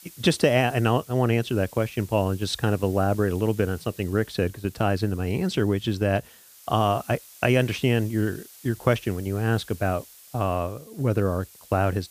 Just to add, and I'll, I want to answer that question, Paul, and just kind of elaborate a little bit on something Rick said because it ties into my answer, which is that uh, I I understand your your question when you ask about uh, whether our cloud has